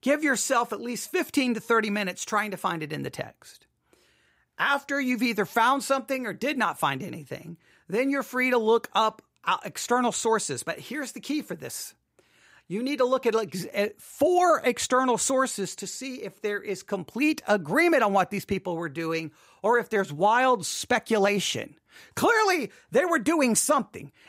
Give yourself at least 15 to 30 minutes trying to find it in the text. After you've either found something or did not find anything, then you're free to look up external sources. But here's the key for this. You need to look at like at four external sources to see if there is complete agreement on what these people were doing or if there's wild speculation. Clearly they were doing something